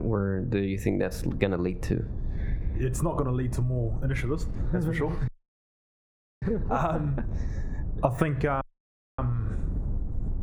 where do you think that's gonna lead to? It's not gonna lead to more initiatives, that's for sure. Um, I think um,